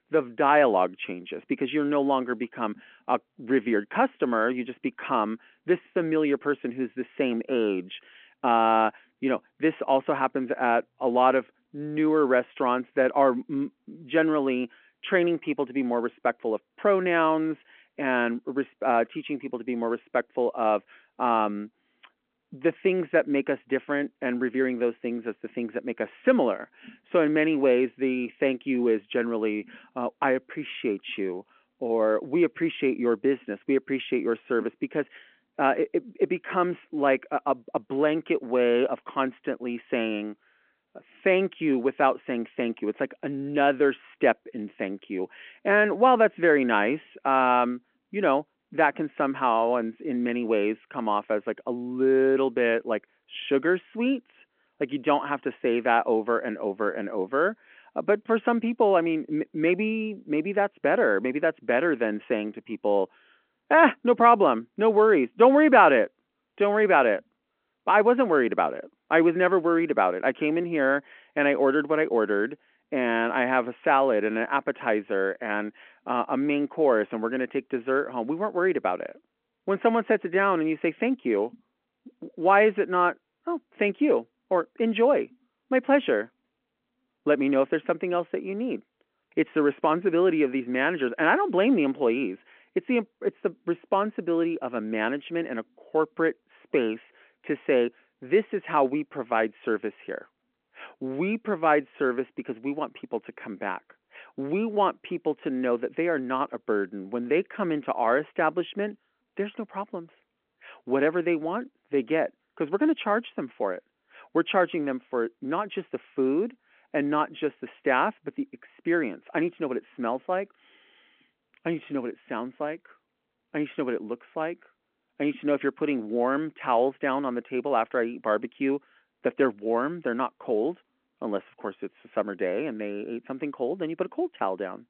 the dialogue changes because you're no longer become a revered customer. You just become this familiar person who's the same age. Uh, you know, this also happens at a lot of newer restaurants that are generally training people to be more respectful of pronouns and uh, teaching people to be more respectful of, um, the things that make us different and revering those things as the things that make us similar. So, in many ways, the thank you is generally, uh, I appreciate you, or we appreciate your business, we appreciate your service, because uh, it, it becomes like a, a blanket way of constantly saying thank you without saying thank you. It's like another step in thank you. And while that's very nice, um, you know. That can somehow and in many ways come off as like a little bit like sugar sweet. Like you don't have to say that over and over and over. Uh, but for some people, I mean, m- maybe, maybe that's better. Maybe that's better than saying to people, eh, no problem. No worries. Don't worry about it. Don't worry about it. I wasn't worried about it. I was never worried about it. I came in here and I ordered what I ordered. And I have a salad and an appetizer and uh, a main course, and we're going to take dessert home. We weren't worried about it. When someone sets it down and you say thank you, why is it not? Oh, thank you or enjoy. My pleasure. Let me know if there's something else that you need. It's the responsibility of these managers, and I don't blame the employees. It's the it's the responsibility of a management and a corporate space to say this is how we provide service here. We provide service because we want people to come back. We want people to know that they are not a burden. When they come into our establishment, there's no problems. Whatever they want, they get because we're going to charge them for it. We're charging them for not just the food and not just the staff, but the experience. I need to know what it smells like. I need to know what it sounds like. I need to know what it looks like. I need to know if you're putting warm towels down on the table after I eat barbecue that they're warm, they're not cold, unless of course it's a summer day and they ate something cold then you put a cold towel down.